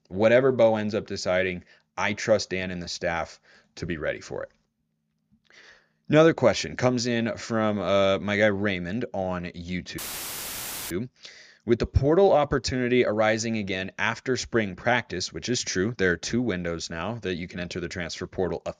whatever Bo ends up deciding, I trust Dan and the staff to be ready for it another question comes in from uh, my guy raymond on youtube with the portal opportunity arising again after spring practice which is true there are two windows now that you can enter the transfer portal